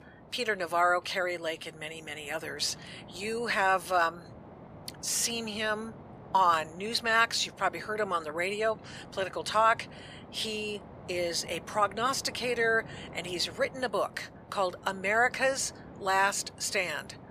Peter Navarro, Carrie Lake, and many, many others. You have um seen him on Newsmax. You've probably heard him on the radio, political talk. He is a prognosticator and he's written a book called America's Last Stand.